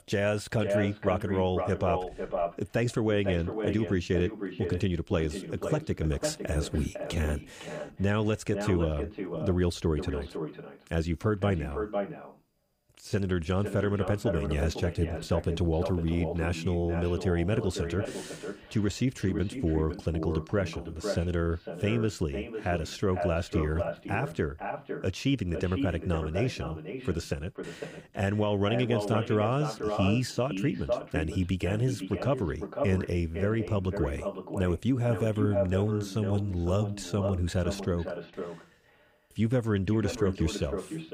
jazz, country, rock and roll, hip hop. Thanks for weighing in. I do appreciate it. We'll continue to play as eclectic a mix as we can. Now let's get to uh, the real story tonight. As you've heard by now, Senator John Fetterman of Pennsylvania has checked himself into Walter Reed National Military Medical Center to receive treatment for clinical depression. The senator famously had a stroke last year after achieving the Democratic nomination for the Senate, and while running against Dr. Oz, he sought treatment and he began his recovery in a very public way. Now, if you have ever known someone, loved someone who's had a stroke, if you've ever endured a stroke yourself,